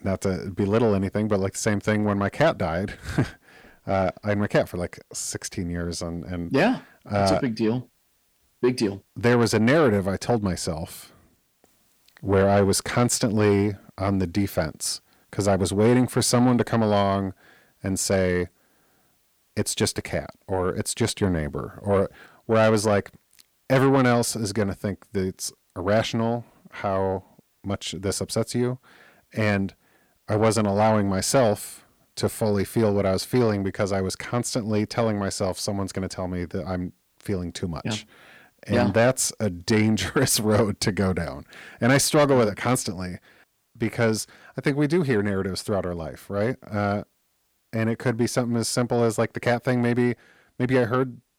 not to belittle anything, but like the same thing when my cat died. uh, I had my cat for like sixteen years, and and yeah, that's uh, a big deal. Big deal. There was a narrative I told myself where I was constantly on the defense because I was waiting for someone to come along and say, It's just a cat, or it's just your neighbor, or where I was like, Everyone else is going to think that it's irrational how much this upsets you. And I wasn't allowing myself to fully feel what I was feeling because I was constantly telling myself, Someone's going to tell me that I'm feeling too much. Yeah and yeah. that's a dangerous road to go down and i struggle yeah. with it constantly because i think we do hear narratives throughout our life right uh, and it could be something as simple as like the cat thing maybe maybe i heard